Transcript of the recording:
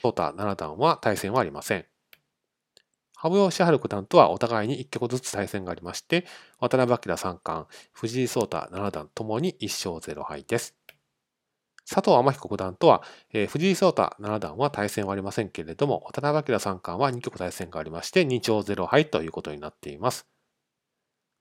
聡太七段は対戦はありません羽生善治九段とはお互いに1局ずつ対戦がありまして渡辺明三冠藤井聡太七段ともに1勝0敗です佐藤天彦九段とは、えー、藤井聡太七段は対戦はありませんけれども渡辺明三冠は2局対戦がありまして2勝0敗ということになっています